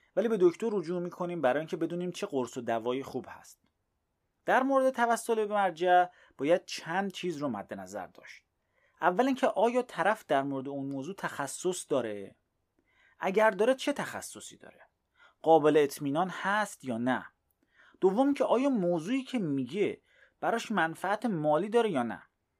ولی به دکتر رجوع میکنیم برای اینکه بدونیم چه قرص و دوایی خوب هست در مورد توسل به مرجع باید چند چیز رو مد نظر داشت اول اینکه آیا طرف در مورد اون موضوع تخصص داره اگر داره چه تخصصی داره قابل اطمینان هست یا نه دوم که آیا موضوعی که میگه براش منفعت مالی داره یا نه